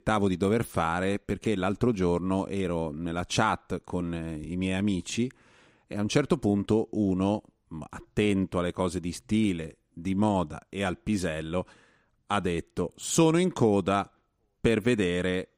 di dover fare perché l'altro giorno ero nella chat con i miei amici e a un certo punto uno, attento alle cose di stile, di moda e al pisello, ha detto, sono in coda per, vedere,